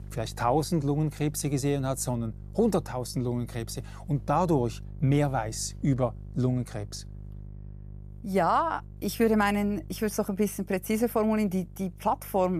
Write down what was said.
vielleicht tausend Lungenkrebse gesehen hat, sondern 100'000 Lungenkrebse und dadurch mehr weiß über Lungenkrebs? Ja. Ich würde meinen, ich würde es doch ein bisschen präziser formulieren. Die, die Plattform